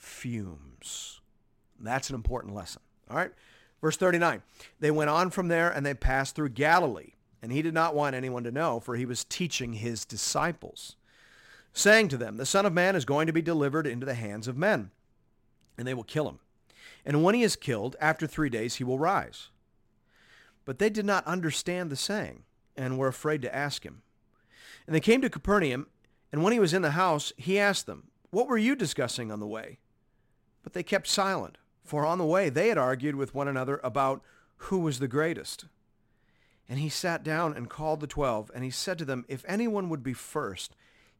fumes. That's an important lesson. All right? Verse 39. They went on from there and they passed through Galilee. And he did not want anyone to know, for he was teaching his disciples, saying to them, the Son of Man is going to be delivered into the hands of men, and they will kill him. And when he is killed, after three days he will rise. But they did not understand the saying, and were afraid to ask him. And they came to Capernaum, and when he was in the house, he asked them, What were you discussing on the way? But they kept silent, for on the way they had argued with one another about who was the greatest. And he sat down and called the twelve, and he said to them, If anyone would be first,